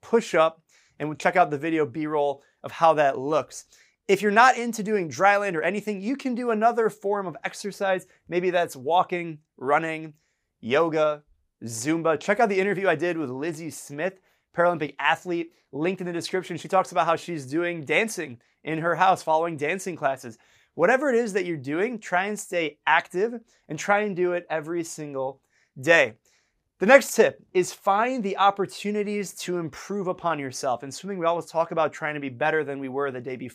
push up and we'll check out the video B roll of how that looks. If you're not into doing dry land or anything, you can do another form of exercise. Maybe that's walking, running, yoga, Zumba. Check out the interview I did with Lizzie Smith, Paralympic athlete, linked in the description. She talks about how she's doing dancing in her house, following dancing classes. Whatever it is that you're doing, try and stay active and try and do it every single day. The next tip is find the opportunities to improve upon yourself. In swimming, we always talk about trying to be better than we were the day